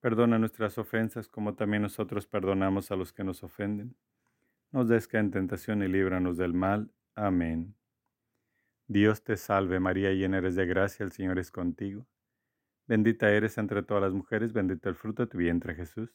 Perdona nuestras ofensas como también nosotros perdonamos a los que nos ofenden. Nos desca en tentación y líbranos del mal. Amén. Dios te salve María, llena eres de gracia, el Señor es contigo. Bendita eres entre todas las mujeres, bendito el fruto de tu vientre